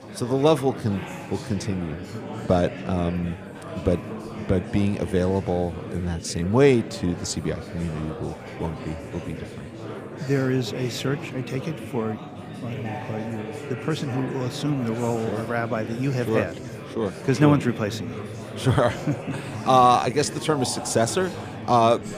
So the love will can will continue, but um, but but being available in that same way to the CBI community will. Won't be. It'll be different. There is a search. I take it for. Well, I don't want to call it your the person who will assume the role sure. of rabbi that you have sure. had. Sure, because sure. no one's replacing you. Sure. uh, I guess the term is successor. Uh,